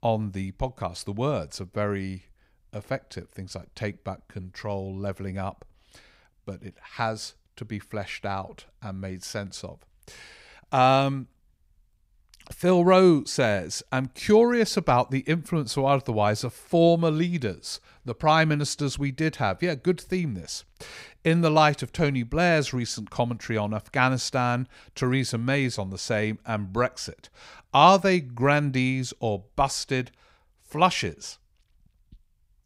on the podcast the words are very effective things like take back control leveling up but it has to be fleshed out and made sense of um Phil Rowe says, I'm curious about the influence or otherwise of former leaders, the prime ministers we did have. Yeah, good theme this. In the light of Tony Blair's recent commentary on Afghanistan, Theresa May's on the same, and Brexit, are they grandees or busted flushes?